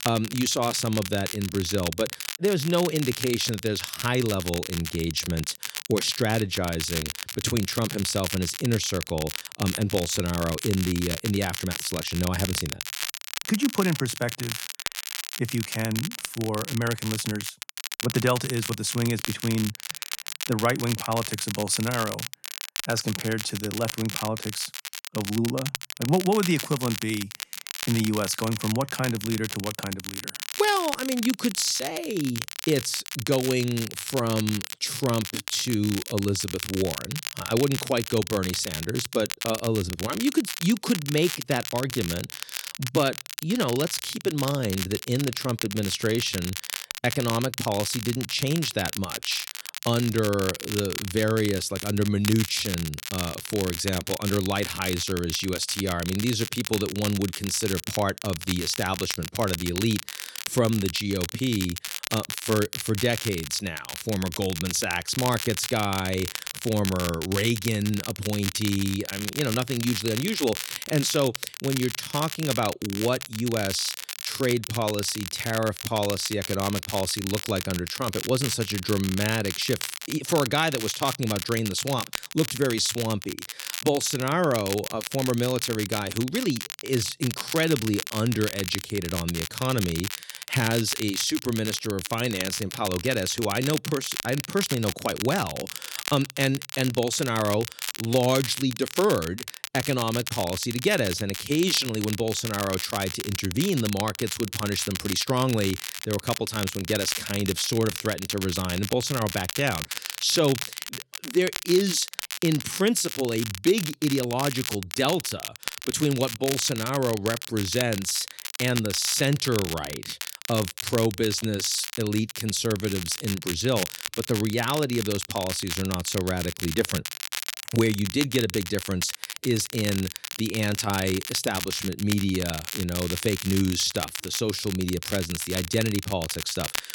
Um, you saw some of that in Brazil, but there's no indication that there's high-level engagement or strategizing between Trump himself and his inner circle um, and Bolsonaro in the, uh, in the aftermath of the election. No, I haven't seen that. Could you put in perspective, if you can, for American listeners, what the delta is, what the swing is between right- wing politics of bolsonaro as compared to the left- wing politics of Lula. like what what would the equivalent be in the u s. going from what kind of leader to what kind of leader? Well, I mean, you could say it's going from Trump to Elizabeth Warren. I wouldn't quite go Bernie Sanders, but uh, Elizabeth Warren. I mean, you could you could make that argument, but you know, let's keep in mind that in the Trump administration, economic policy didn't change that much. Under the various, like under Mnuchin, uh, for example, under Lighthizer as USTR. I mean, these are people that one would consider part of the establishment, part of the elite from the GOP uh, for for decades now. Former Goldman Sachs markets guy, former Reagan appointee. I'm, mean, you know, nothing usually unusual. And so, when you're talking about what U.S. Trade policy, tariff policy, economic policy looked like under Trump. It wasn't such a dramatic shift for a guy that was talking about drain the swamp. Looked very swampy. Bolsonaro, a former military guy who really is incredibly undereducated on the economy, has a super minister of finance named Paulo Guedes, who I know, pers- I personally know quite well, um, and and Bolsonaro largely deferred economic policy to Getas and occasionally when Bolsonaro tried to intervene the markets would punish them pretty strongly there were a couple of times when Getas kind of sort of threatened to resign and Bolsonaro backed down so there is in principle a big ideological delta between what Bolsonaro represents and the center right of pro business elite conservatives in Brazil but the reality of those policies are not so radically different where you did get a big difference is in the anti establishment media, you know, the fake news stuff, the social media presence, the identity politics stuff,